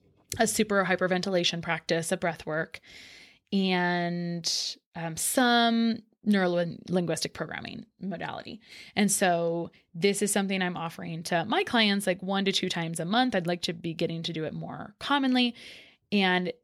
a super hyperventilation practice a breath work and um, some neuro-linguistic programming modality. And so this is something I'm offering to my clients, like one to two times a month, I'd like to be getting to do it more commonly. And